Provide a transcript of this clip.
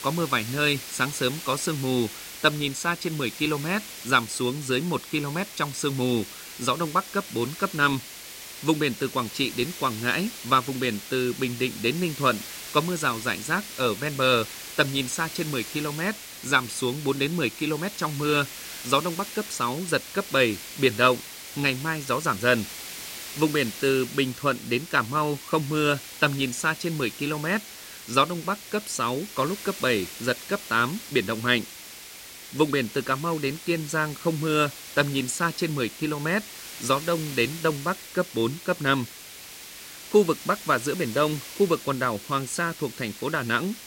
có mưa vài nơi, sáng sớm có sương mù, tầm nhìn xa trên 10 km, giảm xuống dưới 1 km trong sương mù, gió Đông Bắc cấp 4, cấp 5. Vùng biển từ Quảng Trị đến Quảng Ngãi và vùng biển từ Bình Định đến Ninh Thuận có mưa rào rải rác ở ven bờ, tầm nhìn xa trên 10 km, giảm xuống 4 đến 10 km trong mưa, gió Đông Bắc cấp 6, giật cấp 7, biển động, ngày mai gió giảm dần. Vùng biển từ Bình Thuận đến Cà Mau không mưa, tầm nhìn xa trên 10 km, gió đông bắc cấp 6 có lúc cấp 7, giật cấp 8 biển động mạnh. Vùng biển từ Cà Mau đến Kiên Giang không mưa, tầm nhìn xa trên 10 km, gió đông đến đông bắc cấp 4 cấp 5. Khu vực Bắc và giữa biển Đông, khu vực quần đảo Hoàng Sa thuộc thành phố Đà Nẵng